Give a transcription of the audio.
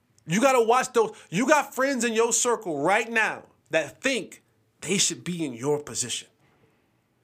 You gotta watch those. You got friends in your circle right now that think they should be in your position.